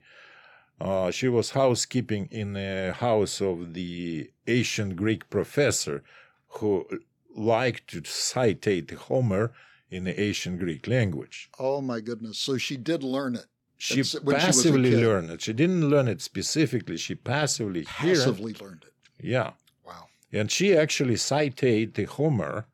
uh she was housekeeping in a house of the ancient greek professor who liked to citate homer in the ancient greek language oh my goodness so she did learn it That's she passively it when she was a learned kid. it she didn't learn it specifically she passively passively heard. learned it yeah and she actually cited Homer